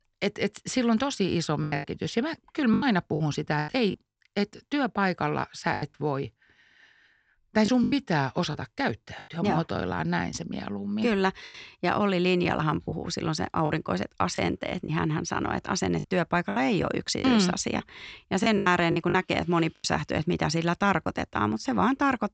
et, sillä on tosi iso merkitys, ja mä, kyllä mä aina puhun sitä, että ei että työpaikalla sä et voi, tai sun pitää osata käyttäytyä muotoillaan näin se mieluummin. Kyllä, ja oli Linjalahan puhuu silloin se aurinkoiset asenteet, niin hän sanoi, että asenne työpaikalla ei ole yksityisasia. Mm. Ja sen ääreen niin näkee, että moni pysähtyy, että mitä sillä tarkoitetaan, mutta se vaan